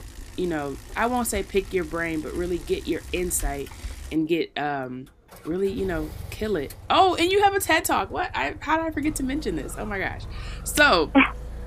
you know I won't say pick your brain, but really get your insight and get um really you know kill it oh and you have a ted talk what i how did i forget to mention this oh my gosh so